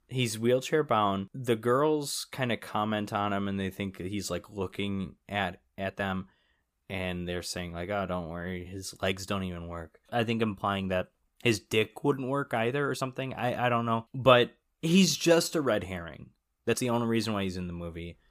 he's wheelchair bound the girls kind of comment on him and they think that he's like looking at at them and they're saying like oh don't worry his legs don't even work i think implying that his dick wouldn't work either, or something. I, I don't know. But he's just a red herring. That's the only reason why he's in the movie.